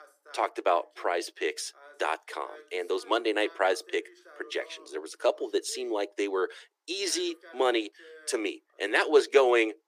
talked about prizepicks.com and those Monday night prize pick. Projections. There was a couple that seemed like they were easy money to me. And that was going